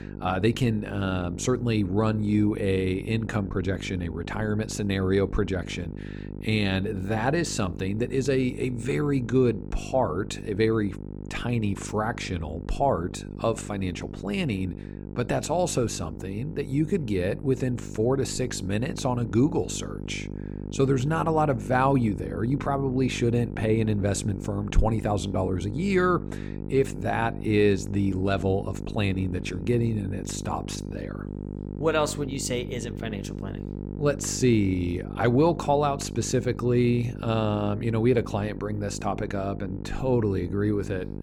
they can um, certainly run you a income projection a retirement scenario projection and that is something that is a, a very good part a very Tiny fractional part of financial planning, but that's also something that you could get within four to six minutes on a Google search. So there's not a lot of value there. You probably shouldn't pay an investment firm $20,000 a year if that is the level of planning that you're getting and it stops there. What else would you say isn't financial planning? Let's see, I will call out specifically. Um, you know, we had a client bring this topic up and totally agree with it.